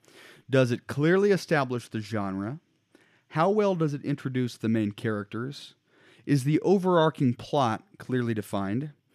Does it clearly establish the genre? How well does it introduce the main characters? Is the overarching plot clearly defined?